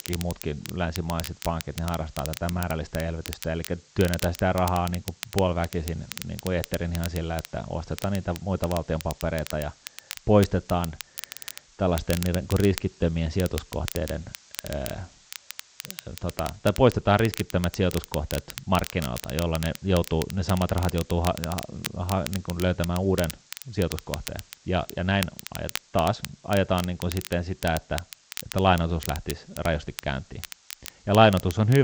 muutkin länsimaiset pankit niin harrastaa tätä määrällistä elvytystä, eli työnnetään sitä rahaa niin, kuin niin kuin etterin ihan sillä, että ostetaan niitä muita valtionpapereita ja poistetaan riskittömien sijoituskohteiden, ää, tota, tai poistetaan riskittömät sijoituskohteet markkinoilta, jolla ne, joutuu, ne samat rahat joutuvat niin löytämään uuden sijoituskohteen. Ja, ja näin ajet, taas ajetaan niin sitten sitä, että, että lainoitus lähtisi rajusti käyntiin. Ja on